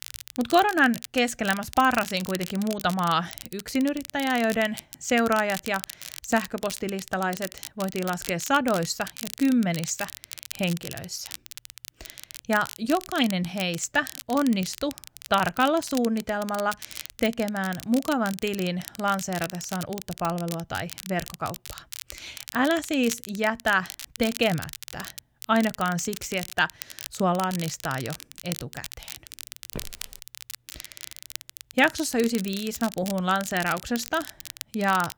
Mutta koronan keskellä mä kuitenkin muutamaa yksinyrittäjää, joiden seuraajat ja sähköpostilistalaiset voitiin laskea sadoissa ja kymmenissä henkilöissä. Ja jokainen heistä onnistui tarkalla suunnitelmalla tekemään mukavan tilin lanseeratessaan uutta palvelua tai verkkokauppaa. Älä siis jätä tekemättä, ainakaan siksi, että sua lannistaa jo etukäteen. Jaksossa 95 mä puhun lanseerauksesta ja